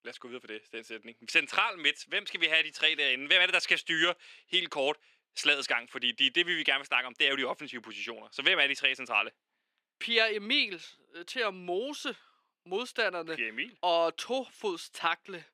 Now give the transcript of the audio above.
Lad os gå videre for det, den sætning. Central midt. Hvem skal vi have de tre derinde? Hvem er det, der skal styre helt kort sladets gang? Fordi de, det, vi gerne vil snakke om, det er jo de offensive positioner. Så hvem er de tre centrale? Pierre Emil til at mose modstanderne. Pierre-Emil. Og tofods takle